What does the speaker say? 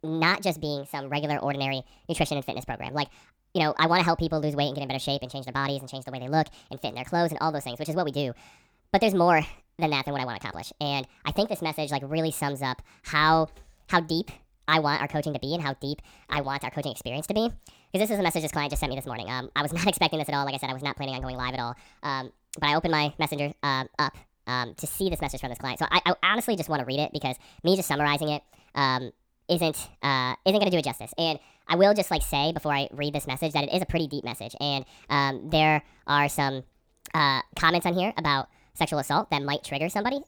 not just being some regular ordinary nutrition and fitness program. Like, you know, I want to help people lose weight and get in better shape and change their bodies and change the way they look and fit in their clothes and all those things, which is what we do. But there's more than that than what i want to accomplish and i think this message like really sums up how how deep i want our coaching to be and how deep i want our coaching experience to be because this is the message this client just sent me this morning um, i was not expecting this at all like i said i was not planning on going live at all um, but i opened my messenger uh, up um, to see this message from this client so I, I honestly just want to read it because me just summarizing it um isn't uh isn't gonna do it justice. And I will just like say before I read this message that it is a pretty deep message. And um there are some uh comments on here about sexual assault that might trigger somebody.